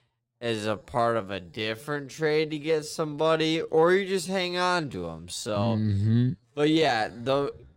as a part of a different trade to get somebody, or you just hang on to them. So, mm-hmm. but yeah, the